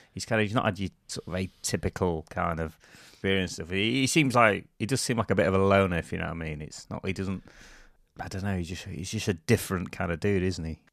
he's kind of he's not had a sort of typical kind of experience. Of it. He seems like he does seem like a bit of a loner if you know what I mean. It's not he doesn't I don't know he's just he's just a different kind of dude, isn't he? I don't